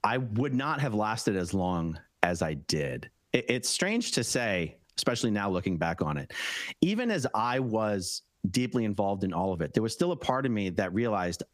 I would not have lasted as long as I did. It, it's strange to say, especially now looking back on it. Even as I was deeply involved in all of it, there was still a part of me that realized